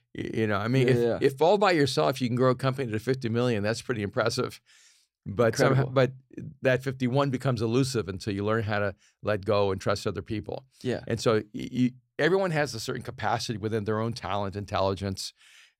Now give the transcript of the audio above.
you know i mean yeah, if, yeah. if all by yourself you can grow a company to 50 million that's pretty impressive but some, but that 51 becomes elusive until you learn how to let go and trust other people yeah and so you Everyone has a certain capacity within their own talent, intelligence,